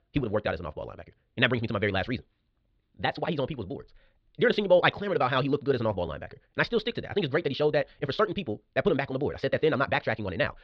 he would have worked out as an off-ball linebacker. And that brings me to my very last reason. That's why he's on people's boards. During the Senior Bowl, I clamored about how he looked good as an off-ball linebacker. And I still stick to that. I think it's great that he showed that. And for certain people, that put him back on the board. I said that then. I'm not backtracking on it now.